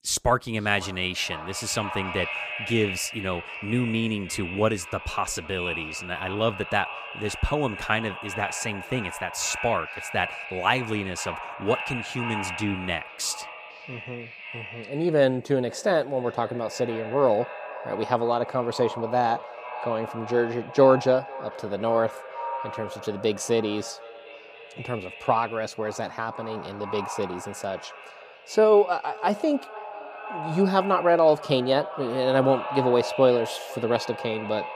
sparking imagination this is something that gives you know new meaning to what is the possibilities and I love that that this poem kind of is that same thing it's that spark it's that liveliness of what can humans do next mhm mhm and even to an extent when we're talking about city and rural Right. we have a lot of conversation with that going from georgia, georgia up to the north in terms of the big cities in terms of progress where is that happening in the big cities and such so i think you have not read all of kane yet and i won't give away spoilers for the rest of kane but